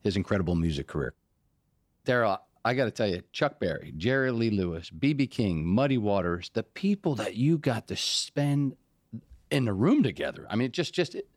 his incredible music career. Daryl, I got to tell you, Chuck Berry, Jerry Lee Lewis, B.B. King, Muddy Waters—the people that you got to spend in the room together. I mean, just, just,